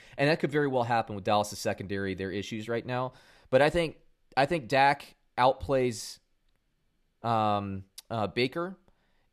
and that could very well happen with dallas' secondary their issues right now but i think i think dak outplays um, uh, baker